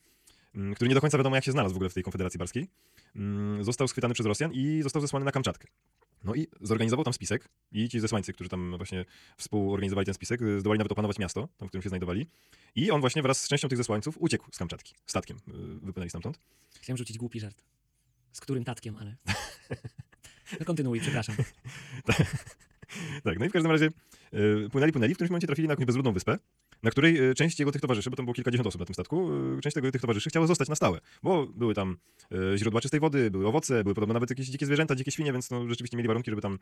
który nie do końca wiadomo jak się znalazł w ogóle w tej konfederacji barskiej, został schwytany przez Rosjan i został zesłany na Kamczatkę. No, i zorganizował tam spisek, i ci zesłańcy, którzy tam właśnie współorganizowali ten spisek, zdołali nawet opanować miasto, tam, w którym się znajdowali. I on właśnie wraz z częścią tych zesłańców uciekł z kamczatki. Statkiem wypłynęli stamtąd. Chciałem rzucić głupi żart. Z którym tatkiem, ale. no Kontynuuj, przepraszam. Tak. tak, no i w każdym razie. Płynęli, płynęli, w którymś momencie trafili na jakąś bezludną wyspę, na której część jego tych towarzyszy, bo tam było kilkadziesiąt osób na tym statku, część tego, tych towarzyszy chciało zostać na stałe. Bo były tam źródła czystej wody, były owoce, były podobno nawet jakieś dzikie zwierzęta, dzikie świnie, więc no, rzeczywiście mieli warunki, żeby tam